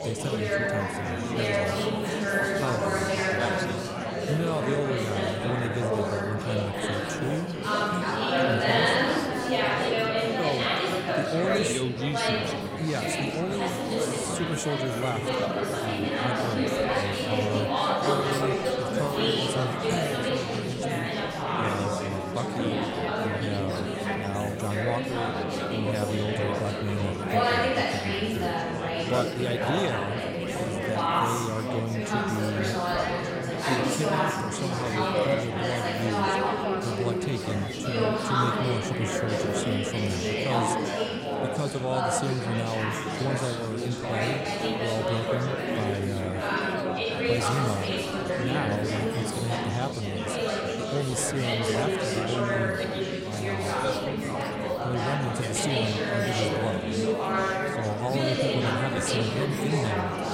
they said it like three times today. I forgot his name. Apologize. But, Battlestar. No, the older guy, the one they visited that one time in episode two, I think, in his house. Oh. So the only the OG Super Soldier. Yes, the only Super Soldiers left uh, on Earth, right, are Carly. You have Carly, and some of maybe some of her henchmen. You have uh, Bucky. You have now John Walker, and you have the older black man that I can't figure I can't remember his name. But the idea is that they are going to be either kidnapped or somehow have their blood used, their blood taken to to make more super soldier serums from them because because of all the serums were now, the ones that were in play were all broken by uh, yes. by Zemo. Zemo. Now what what's gonna have to happen is the only serums left are the only, um the only remnants of the serum are in people's blood right so all of the people that have yes. the serum in, in them